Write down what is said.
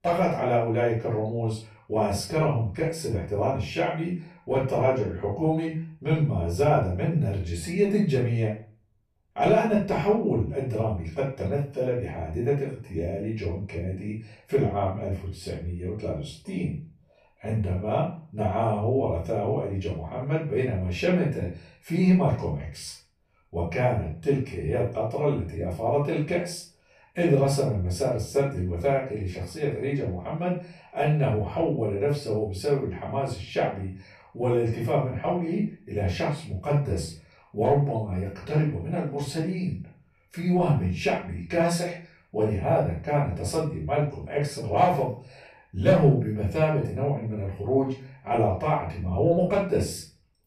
طغت على أولئك الرموز وأسكرهم كأس الاحتضان الشعبي والتراجع الحكومي مما زاد من نرجسية الجميع على أن التحول الدرامي قد تمثل بحادثة اغتيال جون كينيدي في العام 1963 عندما نعاه ورثاه أليجا محمد بينما شمت فيه مالكوم اكس. وكانت تلك هي القطرة التي أفاضت الكأس إذ رسم المسار السردي الوثائقي لشخصية أليجا محمد أنه حول نفسه بسبب الحماس الشعبي والالتفاف من حوله إلى شخص مقدس وربما يقترب من المرسلين في وهم شعبي كاسح ولهذا كان تصدي مالكوم إكس الرافض له بمثابة نوع من الخروج على طاعة ما هو مقدس